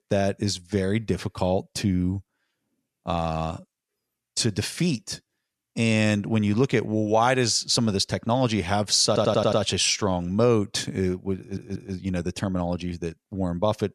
that is very difficult to uh, to defeat and when you look at well why does some of this technology have such a strong moat would, you know the terminology that warren buffett